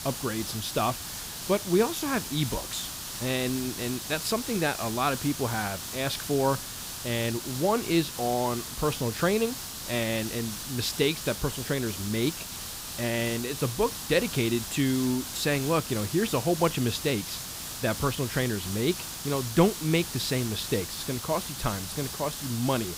upgrade some stuff. But we also have eBooks and and that's something that a lot of people have asked for and one is on personal training and and mistakes that personal trainers make and it's a book dedicated to saying look you know here's a whole bunch of mistakes that personal trainers make, you know, don't make the same mistakes. It's gonna cost you time, it's gonna cost you money,